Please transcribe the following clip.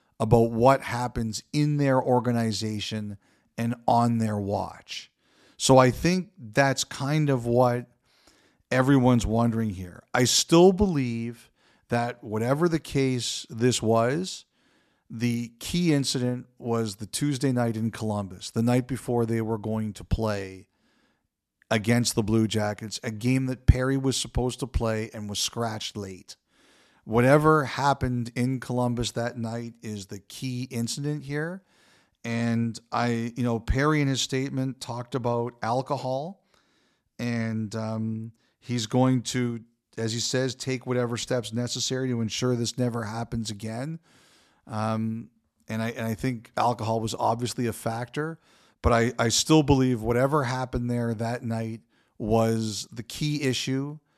about what happens in their organization and on their watch? So I think that's kind of what everyone's wondering here. I still believe. That, whatever the case this was, the key incident was the Tuesday night in Columbus, the night before they were going to play against the Blue Jackets, a game that Perry was supposed to play and was scratched late. Whatever happened in Columbus that night is the key incident here. And I, you know, Perry in his statement talked about alcohol and um, he's going to. As he says, take whatever steps necessary to ensure this never happens again. Um, and, I, and I think alcohol was obviously a factor, but I, I still believe whatever happened there that night was the key issue